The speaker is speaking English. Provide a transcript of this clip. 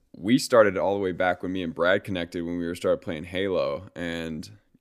we started all the way back when me and Brad connected when we were started playing Halo and.